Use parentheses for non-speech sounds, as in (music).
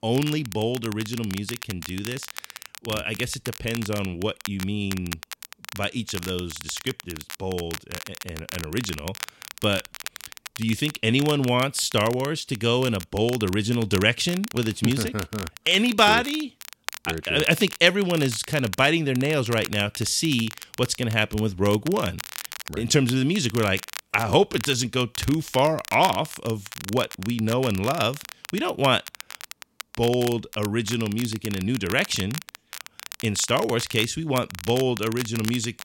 Only bold, original music can do this. Well, I guess it depends on what you mean by each of those descriptives bold and, and, and original. But do you think anyone wants Star Wars to go in a bold, original direction with its music? (laughs) Anybody? Very, very I, I think everyone is kind of biting their nails right now to see what's going to happen with Rogue One. Right. In terms of the music, we're like, I hope it doesn't go too far off of what we know and love. We don't want bold, original music in a new direction. In Star Wars' case, we want bold, original music